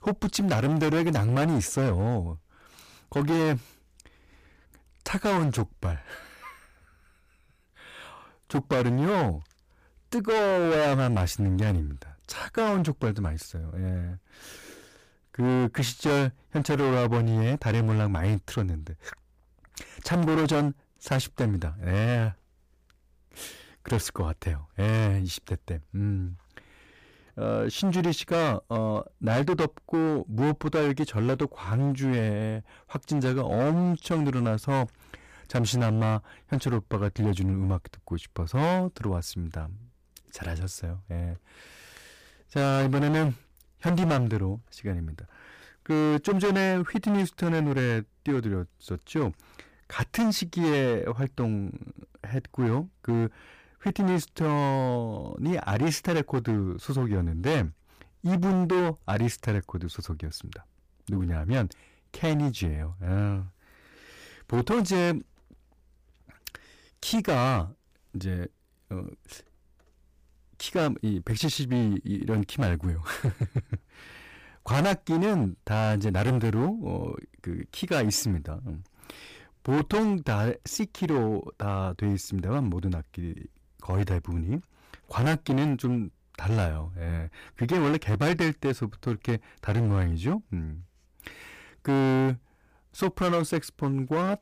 호프집 나름대로의 그 낭만이 있어요. 거기에 차가운 족발. 족발은요 뜨거워야만 맛있는 게 아닙니다. 차가운 족발도 맛있어요. 그그 예. 그 시절 현철의 오라버니에 달래몰락 많이 틀었는데. 참고로 전 40대입니다. 예. 그렇을 것 같아요. 예, 20대 때. 음신주리씨가 어, 어, 날도 덥고 무엇보다 여기 전라도 광주에 확진자가 엄청 늘어나서 잠시나마 현철 오빠가 들려주는 음악 듣고 싶어서 들어왔습니다. 잘하셨어요. 예. 자, 이번에는 현디 맘대로 시간입니다. 그좀 전에 휘트니스턴의 노래 띄워드렸었죠. 같은 시기에 활동했고요. 그, 휘트니스턴이 아리스타 레코드 소속이었는데, 이분도 아리스타 레코드 소속이었습니다. 누구냐면, 하케니지예요 아. 보통 이제, 키가, 이제, 어 키가, 이172 이런 키 말고요. 관악기는 다 이제 나름대로 어그 키가 있습니다. 보통 다 C키로 다 되어 있습니다만, 모든 악기, 거의 대 부분이. 관악기는 좀 달라요. 예. 그게 원래 개발될 때서부터 이렇게 다른 모양이죠. 음. 그, 소프라노 섹스폰과